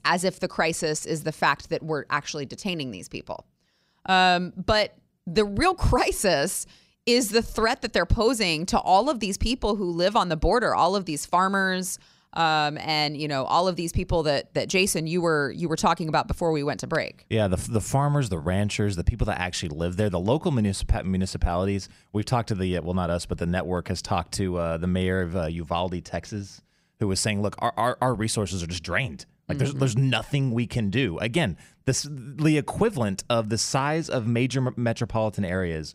as if the crisis is the fact that we're actually detaining these people, um, but the real crisis is the threat that they're posing to all of these people who live on the border, all of these farmers. Um, and you know all of these people that, that Jason, you were you were talking about before we went to break. Yeah, the, the farmers, the ranchers, the people that actually live there, the local municipi- municipalities. We've talked to the well, not us, but the network has talked to uh, the mayor of uh, Uvalde, Texas, who was saying, "Look, our, our, our resources are just drained. Like there's, mm-hmm. there's nothing we can do. Again, this, the equivalent of the size of major m- metropolitan areas